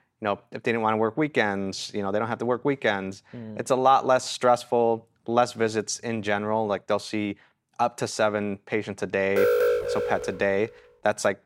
know if they didn't want to work weekends you know they don't have to work weekends. Mm. It's a lot less stressful, less visits in general. Like they'll see up to seven patients a day, so pets a day. That's like